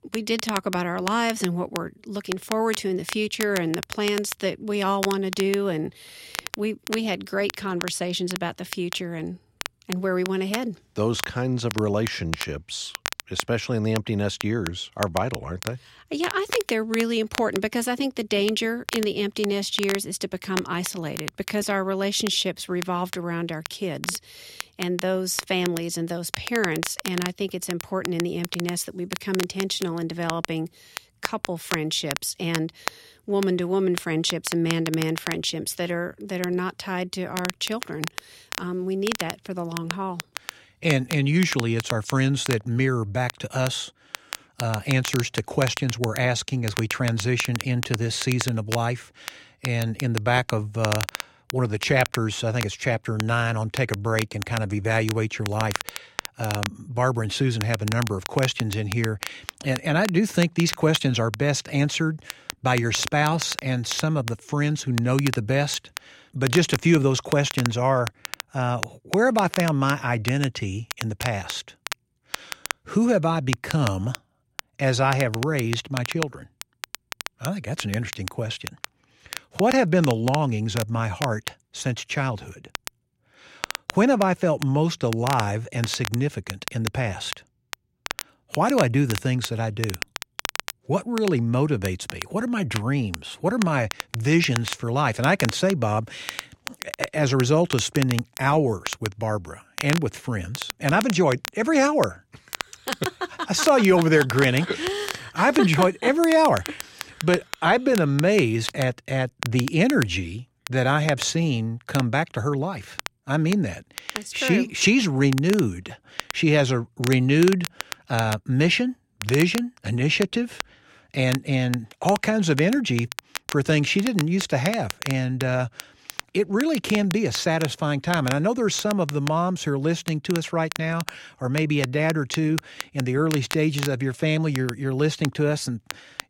we did talk about our lives and what we're looking forward to in the future and the plans that we all want to do and we we had great conversations about the future and, and where we went ahead. Those kinds of relationships, especially in the empty nest years, are vital, aren't they? Yeah, I think they're really important because I think the danger in the empty nest years is to become isolated because our relationships revolved around our kids. And those families and those parents, and I think it 's important in the emptiness that we become intentional in developing couple friendships and woman to woman friendships and man to man friendships that are that are not tied to our children. Um, we need that for the long haul and and usually it 's our friends that mirror back to us uh, answers to questions we 're asking as we transition into this season of life and in the back of uh, one of the chapters, I think it's Chapter Nine, on take a break and kind of evaluate your life. Um, Barbara and Susan have a number of questions in here, and, and I do think these questions are best answered by your spouse and some of the friends who know you the best. But just a few of those questions are: uh, Where have I found my identity in the past? Who have I become as I have raised my children? I think that's an interesting question. What have been the longings of my heart since childhood? When have I felt most alive and significant in the past? Why do I do the things that I do? What really motivates me? What are my dreams? What are my visions for life? And I can say, Bob, as a result of spending hours with Barbara and with friends, and I've enjoyed every hour. I saw you over there grinning. I've enjoyed every hour. But I've been amazed at at the energy that I have seen come back to her life. I mean that That's true. she she's renewed. She has a renewed uh, mission, vision, initiative, and and all kinds of energy for things she didn't used to have. And uh, it really can be a satisfying time. And I know there's some of the moms who are listening to us right now, or maybe a dad or two in the early stages of your family. You're you're listening to us and.